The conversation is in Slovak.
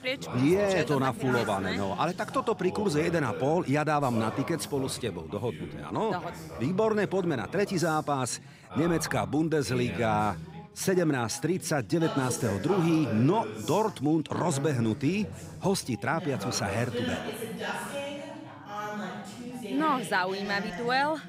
nie je to, to nafulované, tésne? no ale tak toto pri kurze 1,5, ja dávam na tiket spolu s tebou, dohodnuté, áno? Dohodnuté. Výborné, podmena, tretí zápas, nemecká Bundesliga, 17.30, 19.2, no Dortmund mm. rozbehnutý hosti trápiacu sa Hertu Berlín. No, zaujímavý duel,